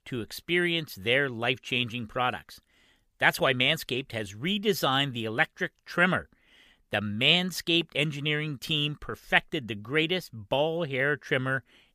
to experience their life changing products. That's why Manscaped has redesigned the electric trimmer. The Manscaped engineering team perfected the greatest ball hair trimmer